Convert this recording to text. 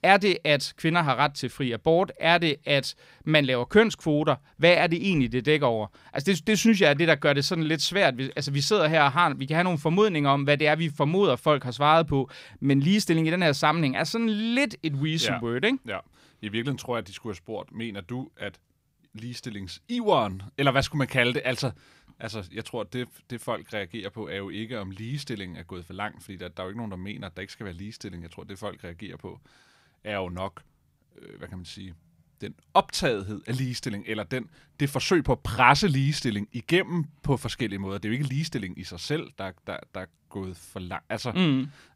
Er det, at kvinder har ret til fri abort? Er det, at man laver kønskvoter? Hvad er det egentlig, det dækker over? Altså, det, det, synes jeg er det, der gør det sådan lidt svært. Vi, altså, vi sidder her og har, vi kan have nogle formodninger om, hvad det er, vi formoder, folk har svaret på. Men ligestilling i den her samling er sådan lidt et reason ja. word, ikke? Ja. I virkeligheden tror jeg, at de skulle have spurgt, mener du, at ligestillings ligestillingsiveren, eller hvad skulle man kalde det, altså... altså jeg tror, det, det, folk reagerer på, er jo ikke, om ligestilling er gået for langt, fordi der, der, er jo ikke nogen, der mener, at der ikke skal være ligestilling. Jeg tror, det folk reagerer på, er jo nok, øh, hvad kan man sige, den optagethed af ligestilling, eller den, det forsøg på at presse ligestilling igennem på forskellige måder. Det er jo ikke ligestilling i sig selv, der, der, der er gået for langt. Altså, mm.